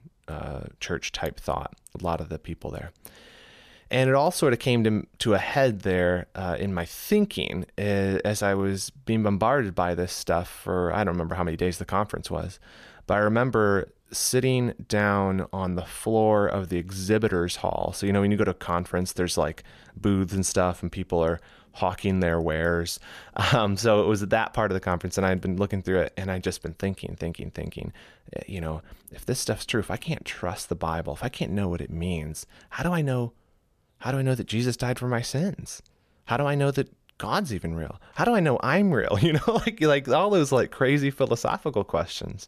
uh, church type thought, a lot of the people there. And it all sort of came to, to a head there uh, in my thinking uh, as I was being bombarded by this stuff for I don't remember how many days the conference was, but I remember sitting down on the floor of the exhibitors' hall. So, you know, when you go to a conference, there's like booths and stuff and people are hawking their wares. Um, so it was that part of the conference and I'd been looking through it and I'd just been thinking, thinking, thinking, you know, if this stuff's true, if I can't trust the Bible, if I can't know what it means, how do I know? How do I know that Jesus died for my sins? How do I know that God's even real? How do I know I'm real, you know? Like like all those like crazy philosophical questions.